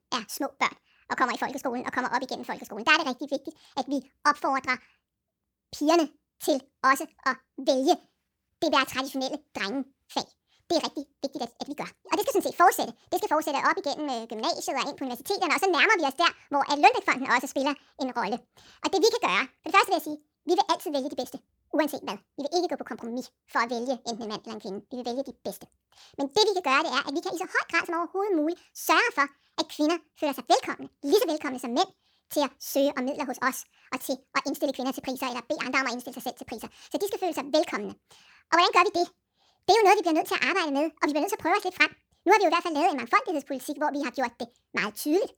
er små børn. Og kommer i folkeskolen og kommer op igennem folkeskolen, der er det rigtig vigtigt, at vi opfordrer pigerne til også at vælge det der er traditionelle drengefag. Det er rigtig vigtigt, at, at vi gør. Og det skal sådan set fortsætte. Det skal fortsætte op igennem gymnasiet og ind på universiteterne, og så nærmer vi os der, hvor Lundbækfonden også spiller en rolle. Og det, vi kan gøre, for det første vil jeg sige, at vi vil altid vælge de bedste, uanset hvad. Vi vil ikke gå på kompromis for at vælge enten en mand eller en kvinde. Vi vil vælge de bedste. Men det vi kan gøre, det er, at vi kan i så høj grad som overhovedet muligt sørge for, at kvinder føler sig velkomne, lige så velkomne som mænd, til at søge og midler hos os, og til at indstille kvinder til priser, eller bede andre om at indstille sig selv til priser. Så de skal føle sig velkomne. Og hvordan gør vi det? Det er jo noget, vi bliver nødt til at arbejde med, og vi bliver nødt til at prøve os lidt frem. Nu har vi jo i hvert fald lavet en mangfoldighedspolitik, hvor vi har gjort det meget tydeligt,